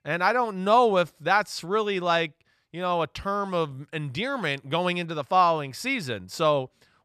and i don't know if that's really like you know a term of endearment going into the following season so